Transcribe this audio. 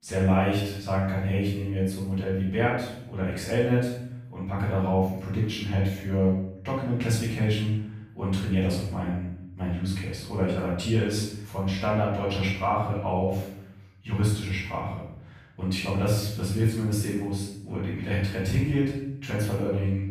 sehr leicht sagen kann: Hey, ich nehme jetzt so ein Modell wie Bert oder XLNet und packe darauf ein Prediction Head für Document Classification und trainiere das auf meinen mein Use Case oder ich adaptiere es von Standard deutscher Sprache auf juristische Sprache. Und ich glaube, das ist, dass wir zumindest sehen, wo es, wo irgendwie der Trend hingeht, Transfer Learning.